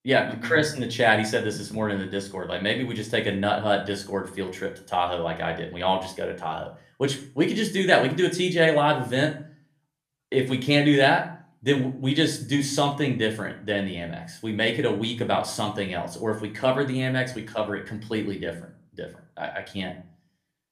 Yeah. Mm-hmm. Chris in the chat, he said this this morning in the Discord. Like maybe we just take a Nut Hut Discord field trip to Tahoe, like I did. and We all just go to Tahoe, which we could just do that. We could do a TJ live event. If we can't do that, then we just do something different than the Amex. We make it a week about something else. Or if we cover the Amex, we cover it completely different. Different. I, I can't.